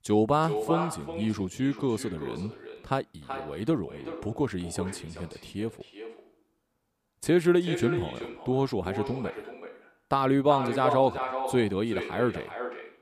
酒吧、风景、艺术区各色的人，他以为的融入，不过是一厢情愿的贴附。结识了一群朋友，多数还是东北人，大绿棒子加烧烤，最得意的还是这个。